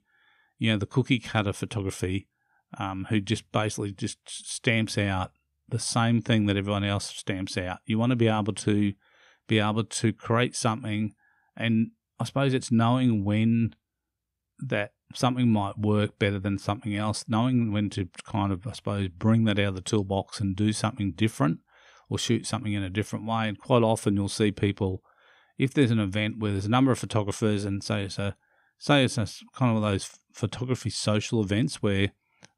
you know, the cookie cutter photography um, who just basically just stamps out the same thing that everyone else stamps out. You want to be able to be able to create something and i suppose it's knowing when that something might work better than something else knowing when to kind of i suppose bring that out of the toolbox and do something different or shoot something in a different way and quite often you'll see people if there's an event where there's a number of photographers and say it's a, say it's a kind of, of those photography social events where